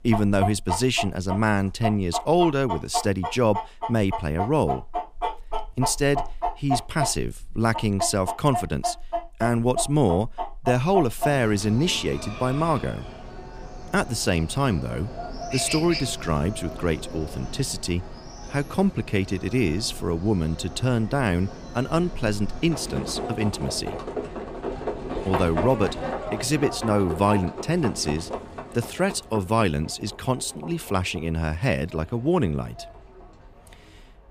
even though his position as a man ten years older with a steady job may play a role. Instead, he's passive, lacking self confidence, and what's more, their whole affair is initiated by Margot. At the same time, though, the story describes with great authenticity how complicated it is for a woman to turn down an unpleasant instance of intimacy. Although Robert exhibits no violent tendencies. The threat of violence is constantly flashing in her head like a warning light.